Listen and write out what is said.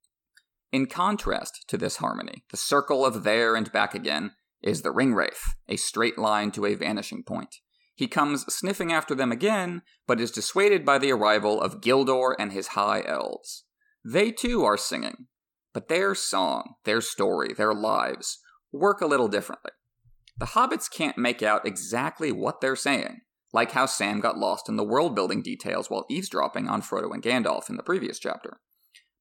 In contrast to this harmony, the circle of there and back again is the ring wraith, a straight line to a vanishing point. He comes sniffing after them again, but is dissuaded by the arrival of Gildor and his high elves. They too are singing, but their song, their story, their lives work a little differently. The hobbits can't make out exactly what they're saying. Like how Sam got lost in the world building details while eavesdropping on Frodo and Gandalf in the previous chapter.